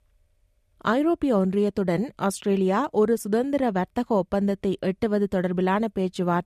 ஐரோப்பிய ஒன்றியத்துடன் ஆஸ்திரேலியா ஒரு சுதந்திர வர்த்தக ஒப்பந்தத்தை எட்டுவது தொடர்பிலான